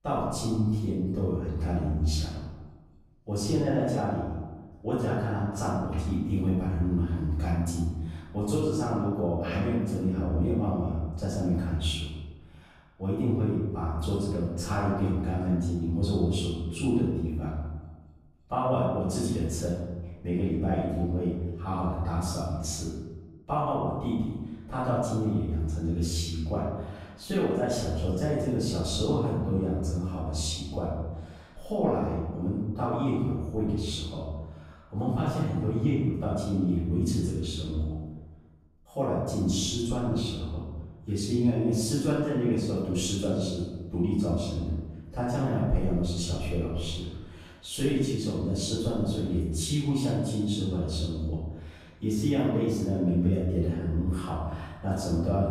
到今天都有很大的影响。我现在在家里，我只要看到脏，我就一定会把它弄得很干净。我桌子上如果还没有整理好，我没有办法在上面看书。我一定会把桌子都擦一遍，干干净净，或者我所住的地方，包括我自己的车，每个礼拜一定会好好的打扫一次，包括我弟弟，他到今天也养成这个习惯。所以我在想说，在这个小时候，很多养成好的习惯。后来我们到宴友会的时候，我们发现很多宴友到今天也维持这个生活。后来进师专的时候。也是应该，因为师专在那个时候读师专是独立招生的，他将来要培养都是小学老师，所以其实我们在师专的时候也几乎像军事化的生活，也是一样，类似那个棉被要叠的很好，那什么都要